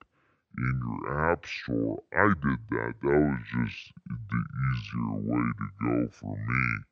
in your app store. I did that; that was just the easier way to go for me.